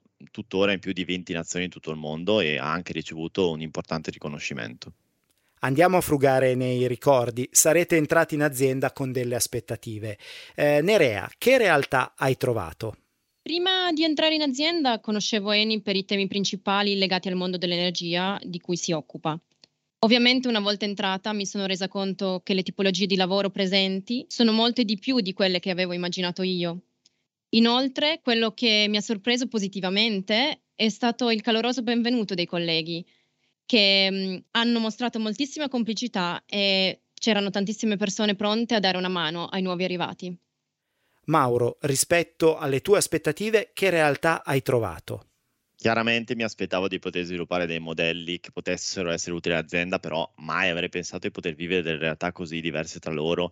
tuttora in più di 20 nazioni in tutto il mondo e ha anche ricevuto un importante riconoscimento. Andiamo a frugare nei ricordi. Sarete entrati in azienda con delle aspettative. Eh, Nerea, che realtà hai trovato? Prima di entrare in azienda conoscevo Eni per i temi principali legati al mondo dell'energia di cui si occupa. Ovviamente una volta entrata mi sono resa conto che le tipologie di lavoro presenti sono molte di più di quelle che avevo immaginato io. Inoltre, quello che mi ha sorpreso positivamente è stato il caloroso benvenuto dei colleghi, che hanno mostrato moltissima complicità e c'erano tantissime persone pronte a dare una mano ai nuovi arrivati. Mauro, rispetto alle tue aspettative, che realtà hai trovato? Chiaramente mi aspettavo di poter sviluppare dei modelli che potessero essere utili all'azienda, però mai avrei pensato di poter vivere delle realtà così diverse tra loro,